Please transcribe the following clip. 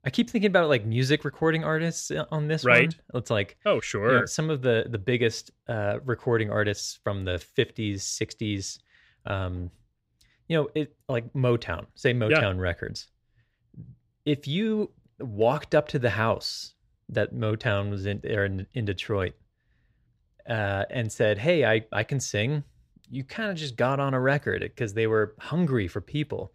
I keep thinking about like music recording artists on this right. one. It's like, oh, sure. You know, some of the, the biggest uh, recording artists from the 50s, 60s, um, you know, it, like Motown, say Motown yeah. Records. If you walked up to the house that Motown was in there in, in Detroit uh, and said, hey, I, I can sing, you kind of just got on a record because they were hungry for people.